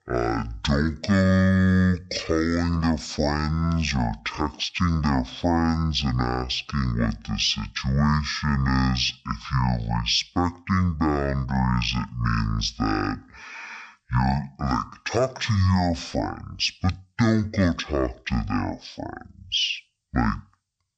Uh, don't go calling their friends or texting their friends and asking what the situation is. If you're respecting boundaries, it means that you're like, talk to your friends, but don't go talk to their friends. Like,